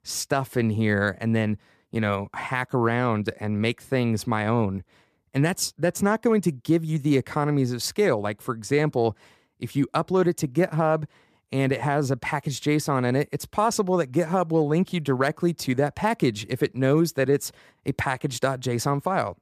stuff in here and then you know hack around and make things my own and that's that's not going to give you the economies of scale like for example if you upload it to github and it has a package.json in it. It's possible that GitHub will link you directly to that package if it knows that it's a package.json file.